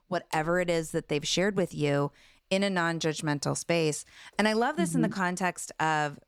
whatever it is that they've shared with you in a non judgmental space? And I love this mm-hmm. in the context of